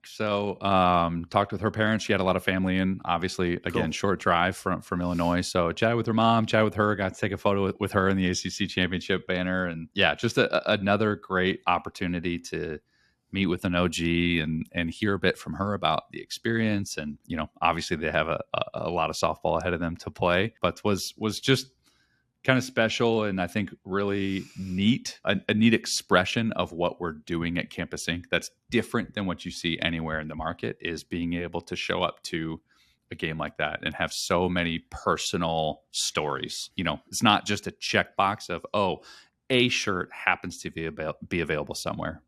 So um, talked with her parents. She had a lot of family, and obviously, again, cool. short drive from from Illinois. So chat with her mom, chat with her. Got to take a photo with, with her in the ACC championship banner, and yeah, just a, a, another great opportunity to meet with an OG and and hear a bit from her about the experience. And you know, obviously, they have a a, a lot of softball ahead of them to play. But was was just. Kind of special, and I think really neat—a a neat expression of what we're doing at Campus Inc. That's different than what you see anywhere in the market—is being able to show up to a game like that and have so many personal stories. You know, it's not just a checkbox of "oh, a shirt happens to be, avail- be available somewhere,"